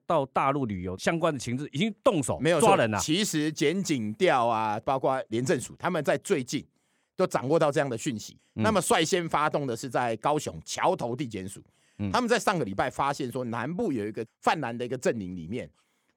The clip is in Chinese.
到大陆旅游相关的情资，已经动手没有错抓人了、啊。其实检警调啊，包括廉政署，他们在最近都掌握到这样的讯息。嗯、那么率先发动的是在高雄桥头地检署，嗯、他们在上个礼拜发现说南部有一个泛蓝的一个阵营里面